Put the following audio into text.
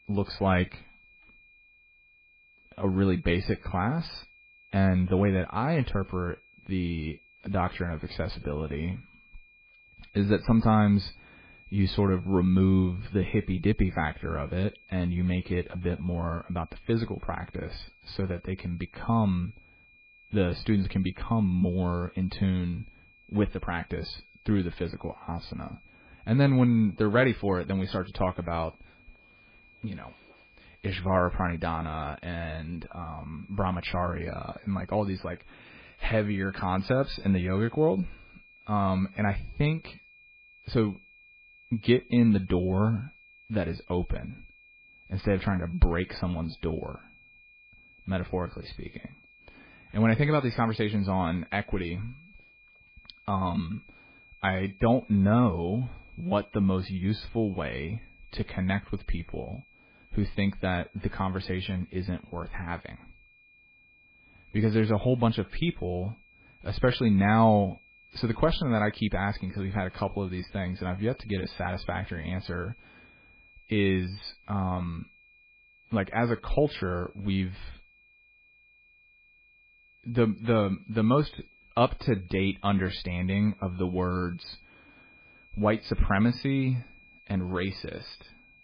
looks like a really basic class, and the way that I interpret the doctrine of accessibility. Is that sometimes you sort of remove the hippy dippy factor of it and you make it a bit more about the physical practice so that they can become, the students can become more in tune with the practice through the physical asana. And then when they're ready for it, then we start to talk about, you know, Ishvara Pranidhana and um, Brahmacharya and like all these like heavier concepts in the yogic world. Um, and I think so, get in the door that is open instead of trying to break someone's door, metaphorically speaking. And when I think about these conversations on equity, um, I don't know what the most useful way to connect with people who think that the conversation isn't worth having. Because there's a whole bunch of people, especially now. So the question that I keep asking, because we've had a couple of these things, and I've yet to get a satisfactory answer, is um, like as a culture, we've the the the most up to date understanding of the words white supremacy and racist.